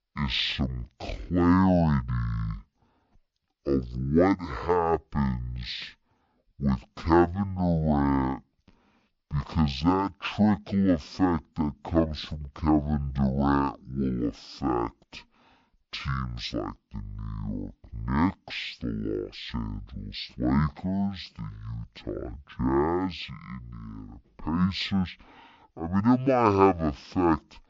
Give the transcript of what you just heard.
is some clarity of what happens with Kevin Durant. Because that trickle effect that comes from Kevin Durant will affect teams like the New York Knicks, the Los Angeles Lakers, the Utah Jazz, the Indiana Pacers. I mean, it might have effect